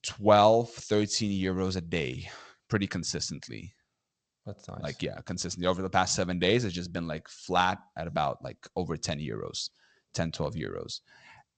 12, 13 euros a day, pretty consistently. That's nice. Like, yeah, consistently over the past seven days, it's just been like flat at about like over 10 euros, 10, 12 euros.